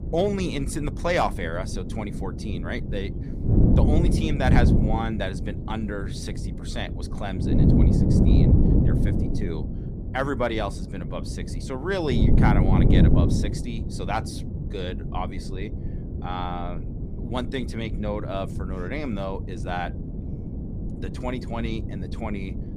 only in, in the playoff era so 2014 right they the only team that has won that has been under 60% was clemson in 2016 they're 52 everybody else has been above 60 so really you kind of want to get above 60 so that's good obviously uh one thing to make note of for Notre Dame though is that the 2020 and the